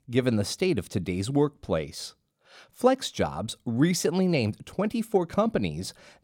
given the state of today's workplace. FlexJobs recently named 24 companies